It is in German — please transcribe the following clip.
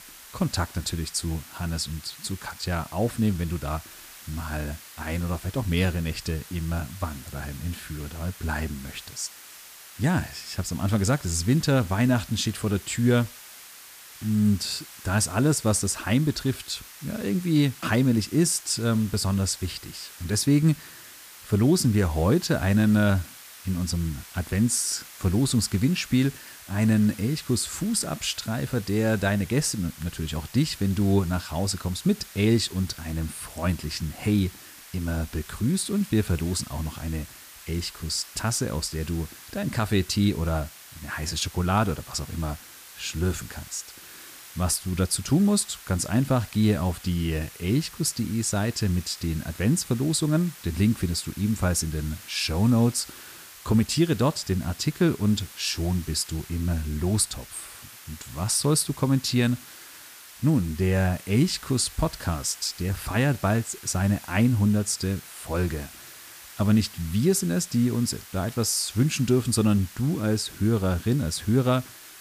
Kontakt natürlich zu Hannes und zu Katja aufnehmen, wenn du da mal ein oder vielleicht auch mehrere Nächte im Wandrahem in fürdal bleiben möchtest. Ja, ich habe es am Anfang gesagt, es ist Winter, Weihnachten steht vor der Tür. Und da ist alles, was das Heim betrifft, ja, irgendwie heimelig ist, ähm, besonders wichtig. Und deswegen verlosen wir heute einen, äh, in unserem Adventsverlosungsgewinnspiel, einen Elchkuss Fußabstreifer, der deine Gäste und natürlich auch dich, wenn du nach Hause kommst, mit Elch und einem freundlichen Hey immer begrüßt. Und wir verlosen auch noch eine Elchkuss Tasse, aus der du deinen Kaffee, Tee oder eine heiße Schokolade oder was auch immer Schlürfen kannst. Was du dazu tun musst, ganz einfach, gehe auf die Elchkus.de Seite mit den Adventsverlosungen, den Link findest du ebenfalls in den Shownotes, kommentiere dort den Artikel und schon bist du im Lostopf. Und was sollst du kommentieren? Nun, der Elchkus Podcast, der feiert bald seine 100. Folge. Aber nicht wir sind es, die uns da etwas wünschen dürfen, sondern du als Hörerin, als Hörer,